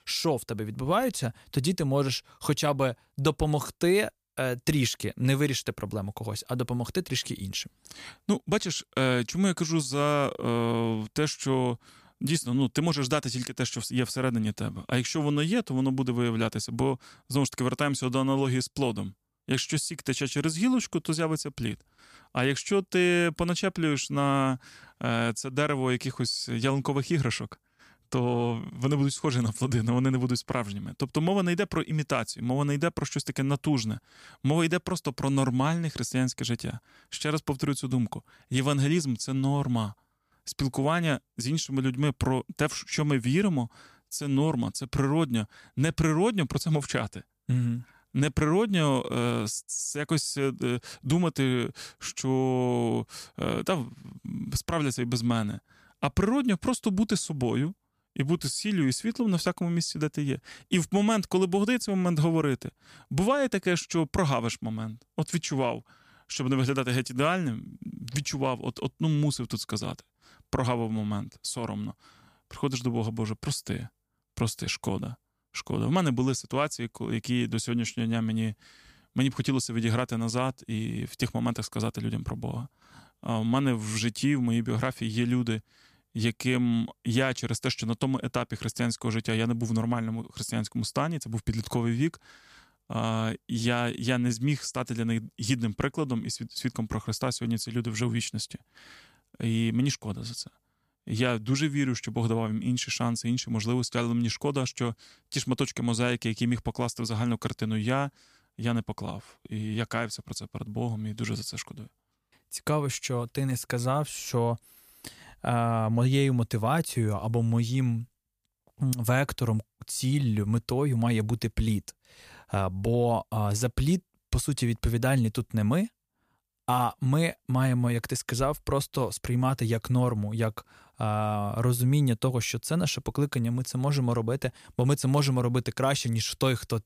що в тебе відбувається, тоді ти можеш хоча би допомогти трішки, не вирішити проблему когось, а допомогти трішки іншим. Ну, бачиш, чому я кажу за те, що. Дійсно, ну ти можеш дати тільки те, що є всередині тебе. А якщо воно є, то воно буде виявлятися, бо знову ж таки вертаємося до аналогії з плодом. Якщо сік тече через гілочку, то з'явиться плід. А якщо ти поначеплюєш на е, це дерево якихось ялинкових іграшок, то вони будуть схожі на плоди, але вони не будуть справжніми. Тобто мова не йде про імітацію, мова не йде про щось таке натужне, мова йде просто про нормальне християнське життя. Ще раз повторю цю думку: євангелізм це норма. Спілкування з іншими людьми про те, в що ми віримо, це норма, це природньо. Не природньо про це мовчати. Mm-hmm. Неприродньо е, якось е, думати, що е, да, справляться і без мене. А природньо просто бути собою і бути сіллю і світлом на всякому місці, де ти є. І в момент, коли Бог цей момент говорити, буває таке, що прогавиш момент, от відчував. Щоб не виглядати геть ідеальним, відчував, от, от, ну, мусив тут сказати, прогав момент соромно. Приходиш до Бога Боже, прости, прости, шкода, шкода. У мене були ситуації, які до сьогоднішнього дня мені, мені б хотілося відіграти назад і в тих моментах сказати людям про Бога. А в мене в житті, в моїй біографії є люди, яким я через те, що на тому етапі християнського життя я не був в нормальному християнському стані, це був підлітковий вік. Я, я не зміг стати для них гідним прикладом і свід, свідком про Христа. Сьогодні ці люди вже у вічності. І мені шкода за це. Я дуже вірю, що Бог давав їм інші шанси, інші можливості але мені шкода, що ті шматочки мозаїки, які міг покласти в загальну картину я, я не поклав. І я каявся про це перед Богом і дуже за це шкодую. Цікаво, що ти не сказав, що е, моєю мотивацією або моїм Вектором, ціллю, метою має бути пліт. Бо за пліт, по суті, відповідальні тут не ми. А ми маємо, як ти сказав, просто сприймати як норму, як розуміння того, що це наше покликання. Ми це можемо робити, бо ми це можемо робити краще, ніж той, хто